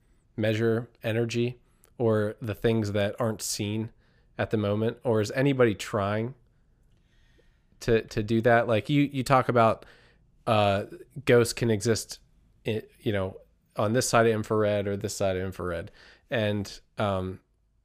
Measure energy or the things that aren't seen at the moment or is anybody trying to to do that? Like you you talk about uh ghosts can exist in, you know on this side of infrared or this side of infrared and um